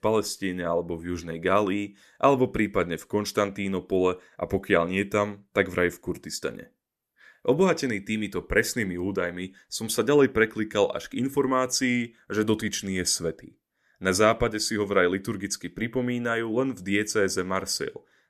Palestíne alebo v Južnej Gálii, alebo prípadne v Konštantínopole a pokiaľ nie tam, tak vraj v Kurtistane. Obohatený týmito presnými údajmi som sa ďalej preklikal až k informácii, že dotyčný je svetý. Na západe si ho vraj liturgicky pripomínajú len v diecéze Marseille,